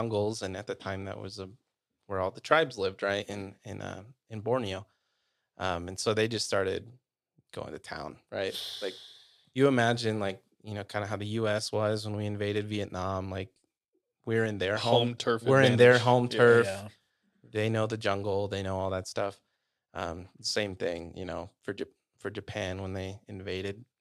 and at the time that was a, where all the tribes lived right in in, uh, in borneo um, and so they just started going to town right like you imagine like you know kind of how the us was when we invaded vietnam like we're in their home, home turf we're advantage. in their home turf yeah, yeah. they know the jungle they know all that stuff um, same thing you know for, for japan when they invaded